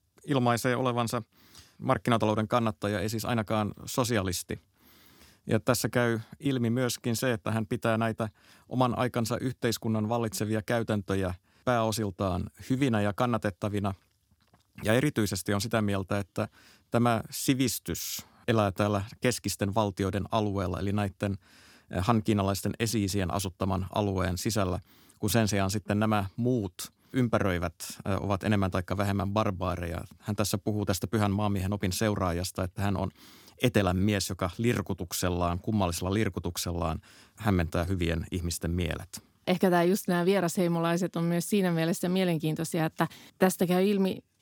ilmaisee olevansa markkinatalouden kannattaja, ei siis ainakaan sosialisti. Ja tässä käy ilmi myöskin se, että hän pitää näitä oman aikansa yhteiskunnan vallitsevia käytäntöjä – pääosiltaan hyvinä ja kannatettavina. Ja erityisesti on sitä mieltä, että tämä sivistys elää täällä keskisten valtioiden alueella, eli näiden hankinalaisten esiisien asuttaman alueen sisällä, kun sen sijaan sitten nämä muut ympäröivät ovat enemmän tai vähemmän barbaareja. Hän tässä puhuu tästä pyhän maamiehen opin seuraajasta, että hän on etelän mies, joka lirkutuksellaan, kummallisella lirkutuksellaan hämmentää hyvien ihmisten mielet. Ehkä tämä just nämä vierasheimolaiset on myös siinä mielessä mielenkiintoisia, että tästä käy ilmi,